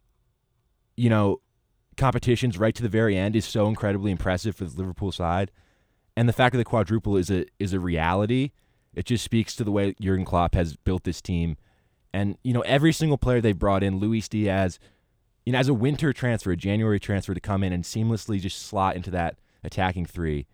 you know, competitions right to the very end is so incredibly impressive for the Liverpool side. And the fact that the quadruple is a, is a reality. It just speaks to the way Jurgen Klopp has built this team, and you know every single player they've brought in, Luis Diaz, you know as a winter transfer, a January transfer to come in and seamlessly just slot into that attacking three